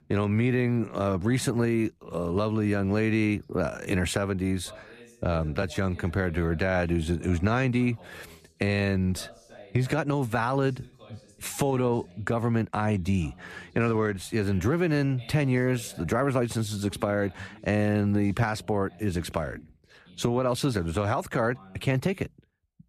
you know meeting uh, recently a lovely young lady uh, in her 70s um, that's young compared to her dad who's, who's 90 and he's got no valid photo government id in other words he hasn't driven in 10 years the driver's license is expired and the passport is expired so what else is there? There's a health card, i can't take it.